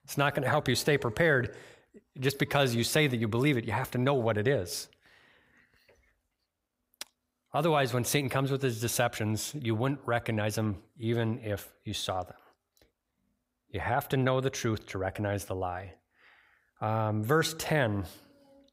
it's not going to help you stay prepared just because you say that you believe it you have to know what it is otherwise when satan comes with his deceptions you wouldn't recognize them even if you saw them you have to know the truth to recognize the lie. Um, verse 10,